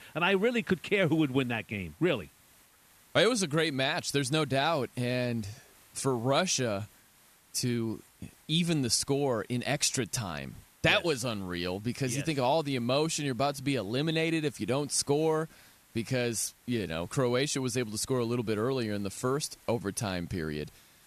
And I really could care who would win that game, really. It was a great match. There's no doubt. And for Russia to even the score in extra time, that yes. was unreal because yes. you think of all the emotion. You're about to be eliminated if you don't score because, you know, Croatia was able to score a little bit earlier in the first overtime period.